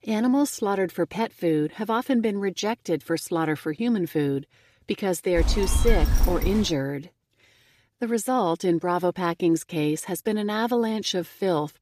Animals slaughtered for pet food have often been rejected for slaughter for human food because they are too sick or injured. The result, in Bravo Packing's case, has been an avalanche of filth